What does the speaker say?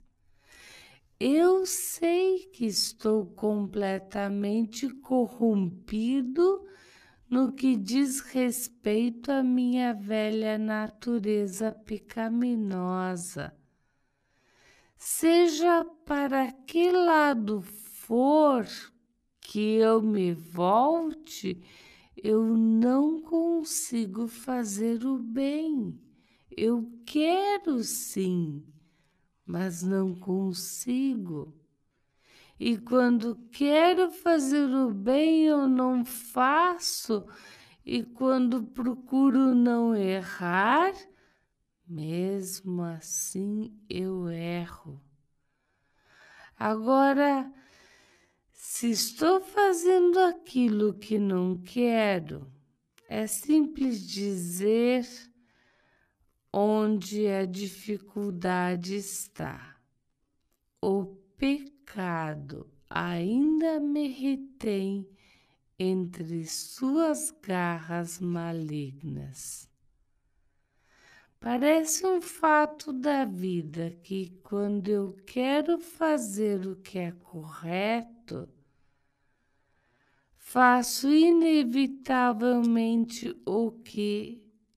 Eu sei que estou completamente corrompido no que diz respeito à minha velha natureza pecaminosa. Seja para que lado for que eu me volte, eu não consigo fazer o bem. Eu quero sim, mas não consigo. E quando quero fazer o bem, eu não faço, e quando procuro não errar, mesmo assim eu erro. Agora, se estou fazendo aquilo que não quero, é simples dizer onde a dificuldade está. O pecado ainda me retém entre suas garras malignas. Parece um fato da vida que quando eu quero fazer o que é correto, faço inevitavelmente o que